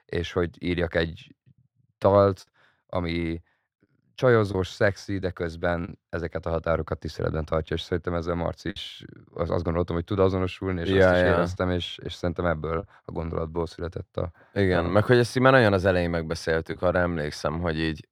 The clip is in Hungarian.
és hogy írjak egy talt, ami csajozós, szexi, de közben ezeket a határokat tiszteletben tartja, és szerintem ezzel Marci is az, azt gondoltam, hogy tud azonosulni, és ja, azt is éreztem, ja. és, és szerintem ebből a gondolatból született a... Igen, a... meg hogy ezt már nagyon az elején megbeszéltük, arra emlékszem, hogy így